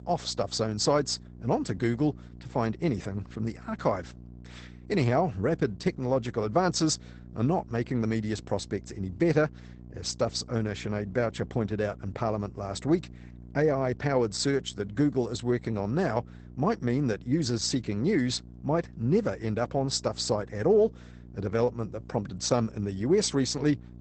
off Stuff's own sites and onto Google to find anything from the archive. Anyhow, rapid technological advances are not making the media's prospects any better. As Stuff's owner Sinead Boucher pointed out in Parliament last week, AI powered search that Google is working on now might mean that users seeking news might never end up on Stuff site at all. A development that prompted some in the US recently